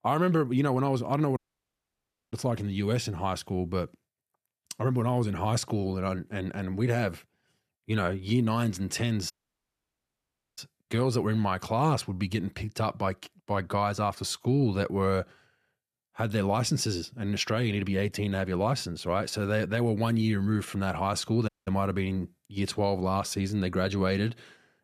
i remember you know when i was i don't know what it's like in the us in high school but I remember when I was in high school and I, and and we'd have you know year 9s and 10s girls that were in my class would be getting picked up by by guys after school that were had their licenses and in Australia you need to be 18 to have your license right so they they were one year removed from that high school they might have been in year 12 last season they graduated